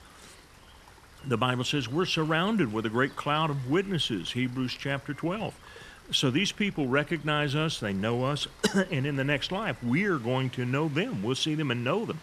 The Bible says we're surrounded with a great cloud of witnesses, Hebrews chapter 12. So these people recognize us, they know us, and in the next life, we're going to know them. We'll see them and know them.